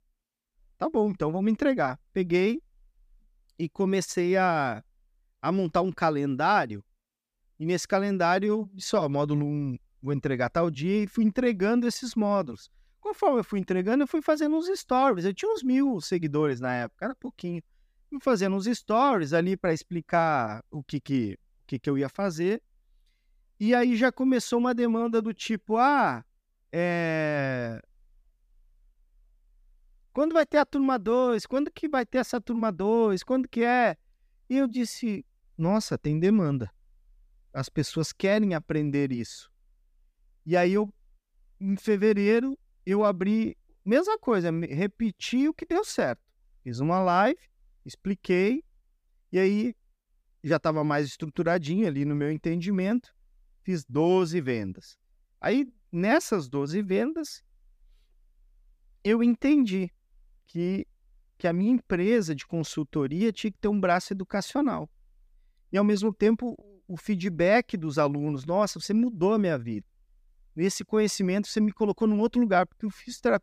Tá bom, então vamos entregar. Peguei e comecei a, a montar um calendário. E nesse calendário, só módulo 1, um, vou entregar tal dia. E fui entregando esses módulos. Conforme eu fui entregando, eu fui fazendo uns stories. Eu tinha uns mil seguidores na época, era pouquinho. Fui fazendo uns stories ali para explicar o que que, o que que eu ia fazer. E aí já começou uma demanda do tipo, ah, é... quando vai ter a turma 2? Quando que vai ter essa turma 2? Quando que é? E eu disse, nossa, tem demanda. As pessoas querem aprender isso. E aí eu, em fevereiro, eu abri, a mesma coisa, repeti o que deu certo. Fiz uma live, expliquei, e aí já estava mais estruturadinho ali no meu entendimento fiz 12 vendas aí nessas 12 vendas eu entendi que, que a minha empresa de consultoria tinha que ter um braço educacional e ao mesmo tempo o feedback dos alunos Nossa você mudou a minha vida nesse conhecimento você me colocou num outro lugar porque o